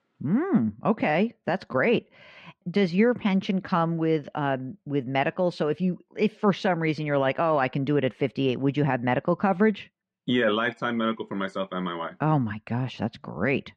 Mm. Okay. That's great. Does your pension come with um with medical? So if you if for some reason you're like, oh, I can do it at fifty-eight, would you have medical coverage? Yeah, lifetime medical for myself and my wife. Oh my gosh, that's great.